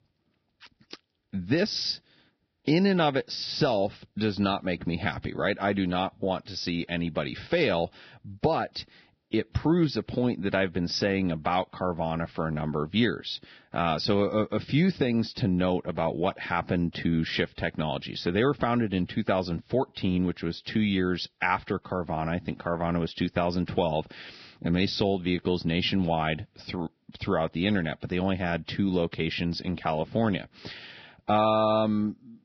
This in and of itself does not make me happy, right? I do not want to see anybody fail, but it proves a point that I've been saying about Carvana for a number of years. Uh, so, a, a few things to note about what happened to Shift Technology. So, they were founded in 2014, which was two years after Carvana. I think Carvana was 2012, and they sold vehicles nationwide through, throughout the internet, but they only had two locations in California. Um,